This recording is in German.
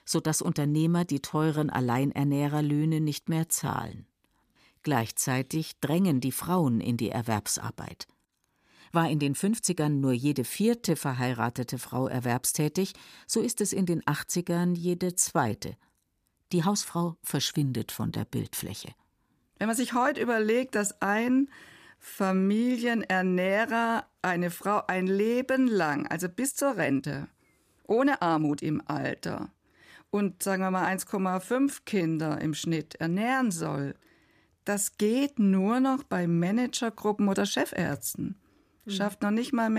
sodass Unternehmer die teuren Alleinernährerlöhne nicht mehr zahlen. Gleichzeitig drängen die Frauen in die Erwerbsarbeit. War in den 50ern nur jede vierte verheiratete Frau erwerbstätig, so ist es in den 80ern jede zweite die Hausfrau verschwindet von der Bildfläche. Wenn man sich heute überlegt, dass ein Familienernährer, eine Frau ein Leben lang, also bis zur Rente, ohne Armut im Alter und sagen wir mal 1,5 Kinder im Schnitt ernähren soll, das geht nur noch bei Managergruppen oder Chefärzten. Schafft noch nicht mal